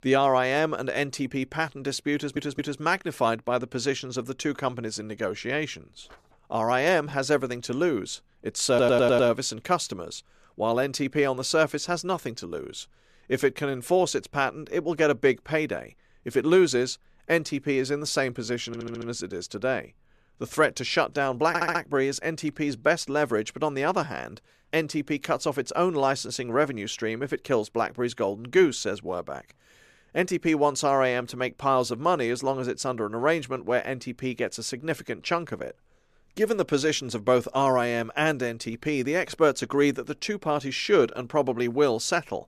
The RIM and NTP patent dispute is magnified by the positions of the two companies in negotiations. RIM has everything to lose, its service and customers, while NTP on the surface has nothing to lose. If it can enforce its patent, it will get a big payday. If it loses, NTP is in the same position as it is today. The threat to shut down BlackBerry is NTP's best leverage, but on the other hand, NTP cuts off its own licensing revenue stream if it kills BlackBerry's Golden Goose, says Werbach. NTP wants RIM to make piles of money as long as it's under an arrangement where NTP gets a significant chunk of it. Given the positions of both RIM and NTP, the experts agree that the two parties should and probably will settle.